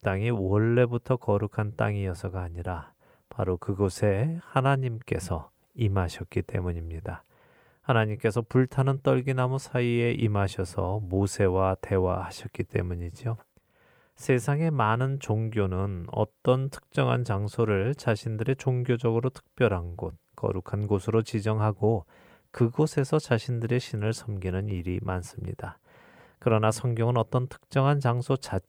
원래부터 거룩한 땅이어서가 아니라. 바로 그곳에 하나님께서 임하셨기 때문입니다. 하나님께서 불타는 떨기 나무 사이에 임하셔서 모세와 대화하셨기 때문이지요. 세상의 많은 종교는 어떤 특정한 장소를 자신들의 종교적으로 특별한 곳, 거룩한 곳으로 지정하고 그곳에서 자신들의 신을 섬기는 일이 많습니다. 그러나 성경은 어떤 특정한 장소